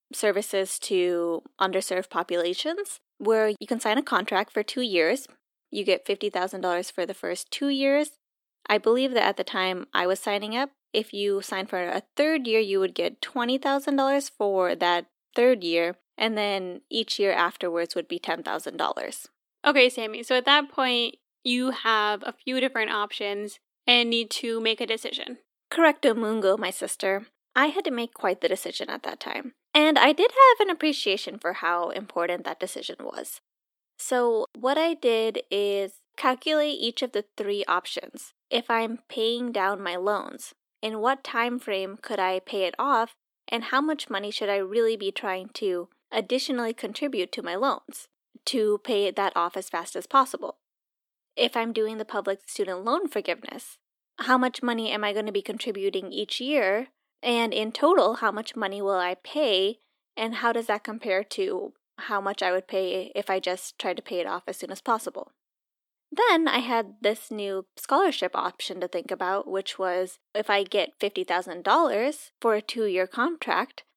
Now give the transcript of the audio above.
services to underserved populations where you can sign a contract for two years you get $50000 for the first two years i believe that at the time i was signing up if you signed for a third year you would get $20000 for that third year and then each year afterwards would be $10000 okay sammy so at that point you have a few different options and need to make a decision correcto mungo my sister i had to make quite the decision at that time and i did have an appreciation for how important that decision was so what i did is calculate each of the three options if i'm paying down my loans in what time frame could i pay it off and how much money should i really be trying to additionally contribute to my loans to pay that off as fast as possible if I'm doing the public student loan forgiveness, how much money am I going to be contributing each year? And in total, how much money will I pay? And how does that compare to how much I would pay if I just tried to pay it off as soon as possible? Then I had this new scholarship option to think about, which was if I get $50,000 for a two year contract,